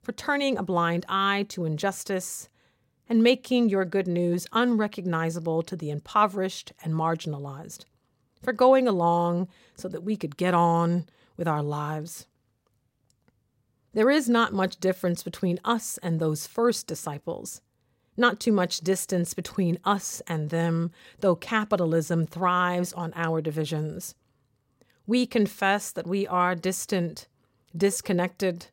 for turning a blind eye to injustice, and making your good news unrecognizable to the impoverished and marginalized, for going along so that we could get on with our lives. There is not much difference between us and those first disciples, not too much distance between us and them, though capitalism thrives on our divisions. We confess that we are distant, disconnected,